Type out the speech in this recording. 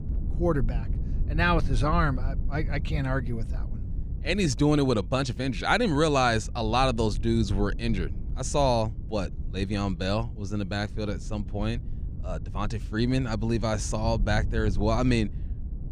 quarterback, and now with his arm, I, I, I can't argue with that one. And he's doing it with a bunch of injuries. I didn't realize a lot of those dudes were injured. I saw what Le'Veon Bell was in the backfield at some point. Uh, Devonte Freeman, I believe I saw back there as well. I mean,